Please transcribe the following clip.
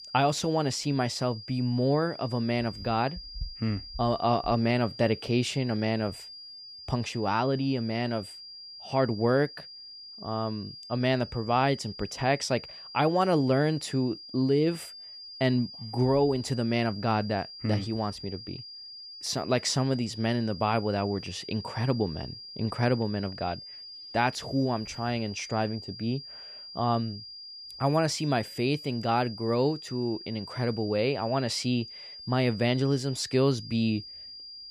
I also want to see myself be more of a man of God, mm. a, a, a man of dedication, a man of punctuality, a man of hard work, um, a man that provides and protects. Like I want to learn to live and grow into the man of god that hmm. that he wants me to be so, like some of these men in the bible that were just incredible men incredible men of god that's who i'm trying and striving to be um, i want to see my faith in god grow to an incredible way i want to see my evangelism skills be